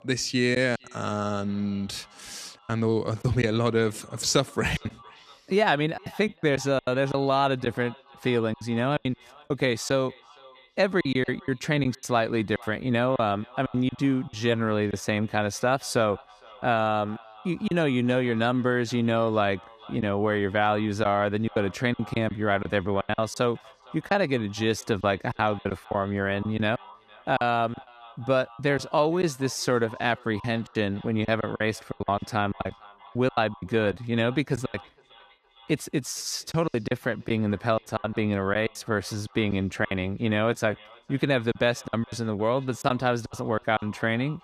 this year and and there'll, there'll be a lot of, of suffering yeah i mean i think there's a there's a lot of different feelings you know i mean okay so every year you're training slightly different you know um i mean you do generally the same kind of stuff so um you, you know you know your numbers you know like you know where your values are then you go to training camp you're out with everyone else so you kind of get a gist of like how good a forum you're in you know um but there's always this sort of apprehension when you haven't raced for a long time like will i be good you know because like it's, it's totally different being in the Peloton, being in a race versus being in training. You know, it's like you can have the best numbers in the world, but sometimes it doesn't work out in training.